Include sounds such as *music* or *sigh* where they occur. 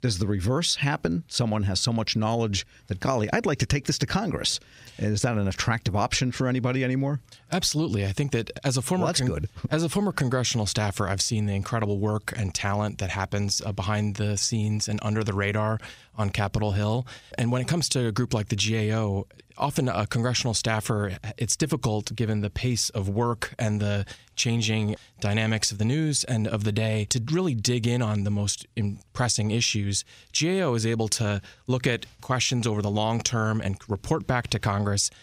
Does the reverse happen? Someone has so much knowledge that golly, I'd like to take this to Congress. Is that an attractive option for anybody anymore? Absolutely. I think that as a former well, that's con- good. *laughs* As a former congressional staffer, I've seen the incredible work and talent that happens behind the scenes and under the radar on Capitol Hill. And when it comes to a group like the GAO, often a congressional staffer, it's difficult given the pace of work and the changing. Dynamics of the news and of the day to really dig in on the most pressing issues. GAO is able to look at questions over the long term and report back to Congress